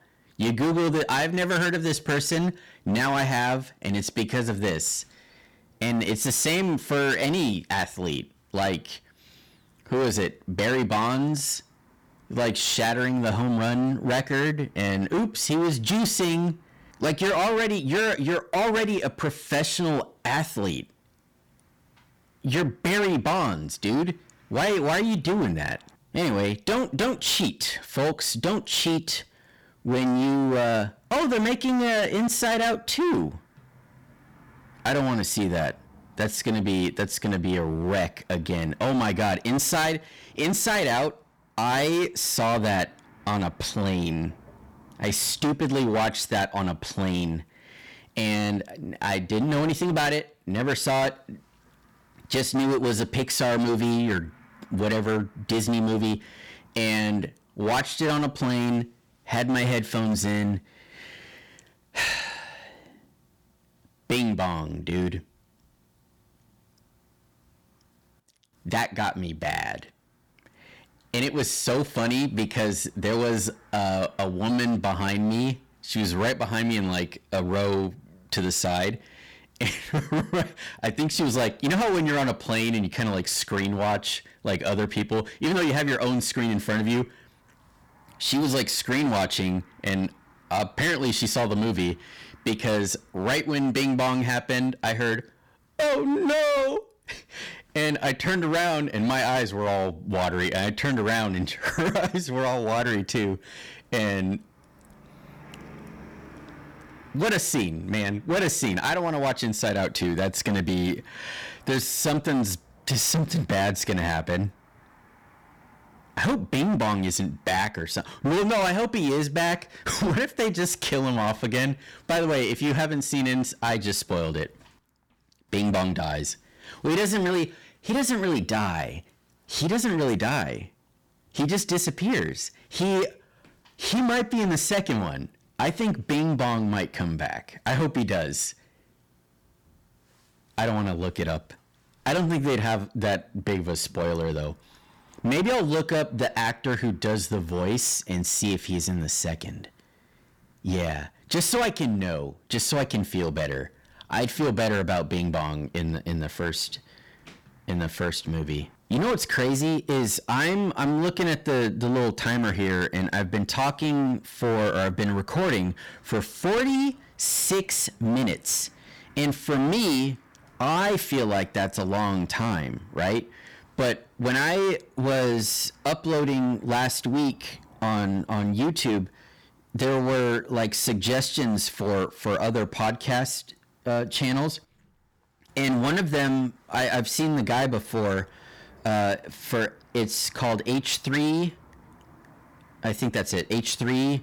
You Google it. I've never heard of this person. Now I have, and it's because of this. And it's the same for any athlete. Like who was it? Barry Bonds, like shattering the home run record. And oops, he was juicing. Like you're already you're you're already a professional athlete. You're Barry Bonds, dude. Why why are you doing that? Anyway, don't don't cheat, folks. Don't cheat. When you uh, oh, they're making a Inside Out two. I don't want to see that. That's gonna be that's gonna be a wreck again. Oh my god, Inside Inside Out. I saw that on a plane. I stupidly watched that on a plane, and I didn't know anything about it. Never saw it. Just knew it was a Pixar movie or whatever Disney movie, and watched it on a plane. Had my headphones in. Bing bong, dude. That got me bad. And it was so funny because there was a, a woman behind me. She was right behind me in like a row to the side. And I think she was like, you know how when you're on a plane and you kind of like screen watch like other people, even though you have your own screen in front of you. She was like screen watching and apparently she saw the movie because right when bing bong happened, I heard, Oh no. And I turned around and my eyes were all watery and I turned around and her eyes were all watery too. And what a scene, man. What a scene. I don't want to watch inside out too. That's going to be, there's something's just something bad's going to happen. I hope Bing Bong isn't back or something. Well, no, I hope he is back. what if they just kill him off again? By the way, if you haven't seen it, I just spoiled it. Bing Bong dies. Well, he doesn't really. He doesn't really die. He doesn't really die. He just disappears. He he might be in the second one. I think Bing Bong might come back. I hope he does. I don't want to look it up. I don't think they'd have that big of a spoiler though maybe i'll look up the actor who does the voice and see if he's in the second yeah just so i can know just so i can feel better i'd feel better about bing bong in the, in the first in the first movie you know what's crazy is i'm i'm looking at the the little timer here and i've been talking for or i've been recording for 46 minutes and for me i feel like that's a long time right but when I was uploading last week on on YouTube, there were like suggestions for for other podcast uh, channels, and one of them I, I've seen the guy before. Uh, for it's called H three, I think that's it. H three